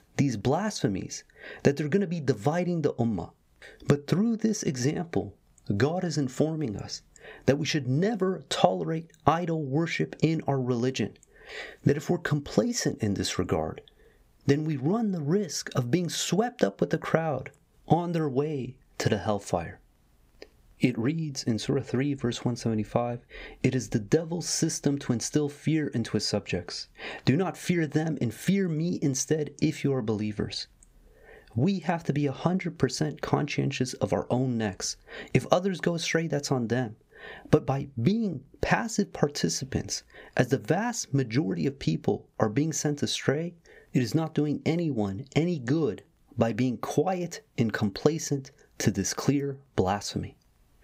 these blasphemies that they're going to be dividing the ummah but through this example god is informing us that we should never tolerate idol worship in our religion that if we're complacent in this regard then we run the risk of being swept up with the crowd on their way to the hellfire, it reads in Surah three, verse one seventy-five. It is the devil's system to instill fear into his subjects. Do not fear them and fear me instead. If you are believers, we have to be a hundred percent conscientious of our own necks. If others go astray, that's on them. But by being passive participants, as the vast majority of people are being sent astray, it is not doing anyone any good by being quiet. And complacent to this clear blasphemy.